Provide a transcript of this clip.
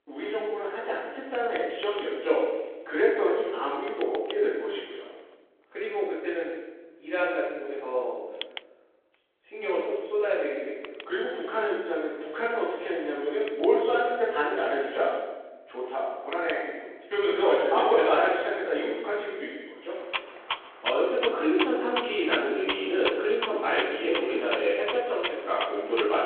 우리 정부는 하지 않겠다는 액션이었죠. 그랬더니 아무 일도 없게 된 것이고요. 그리고 그때는 이란 같은 곳에 더 신경을 쏟, 쏟아야 되기도 했고요. 그리고 북한의 입장에서 북한은 어떻게 했냐면 은뭘 쐈는데 반응을 안 해주자. 좋다. 고난의 행군. 이러면서 아무것도 안 하기 시작했다. 이건 북한 책임도 있는 거죠. 어, 여기서 또 클린턴 3기라는 의미는 클린턴 말기에 우리나라의 햇볕 정책과 공조를